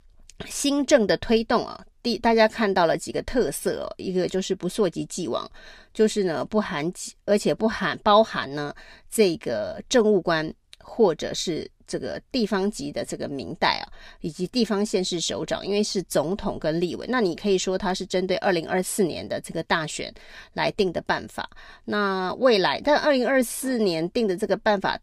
新政的推动啊，第大家看到了几个特色哦，一个就是不溯及既往，就是呢不含，而且不含包含呢这个政务官或者是。这个地方级的这个明代啊，以及地方县市首长，因为是总统跟立委，那你可以说他是针对二零二四年的这个大选来定的办法。那未来，但二零二四年定的这个办法